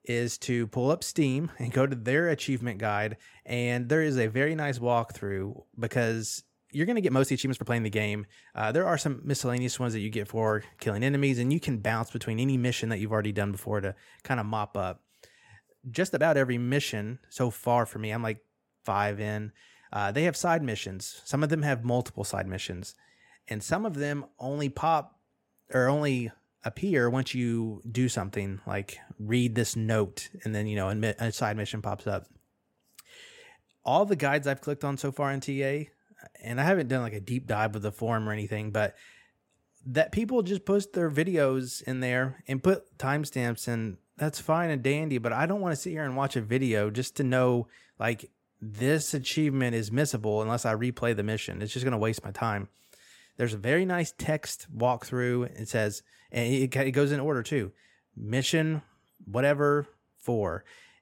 is to pull up Steam and go to their achievement guide. And there is a very nice walkthrough because you're going to get most of the achievements for playing the game. Uh, there are some miscellaneous ones that you get for killing enemies and you can bounce between any mission that you've already done before to kind of mop up. Just about every mission so far for me, I'm like five in, uh, they have side missions. Some of them have multiple side missions and some of them only pop or only Appear once you do something like read this note, and then you know, admit a side mission pops up. All the guides I've clicked on so far in TA, and I haven't done like a deep dive of the forum or anything, but that people just post their videos in there and put timestamps, and that's fine and dandy. But I don't want to sit here and watch a video just to know like this achievement is missable unless I replay the mission, it's just going to waste my time. There's a very nice text walkthrough. It says, and it goes in order too mission, whatever, for,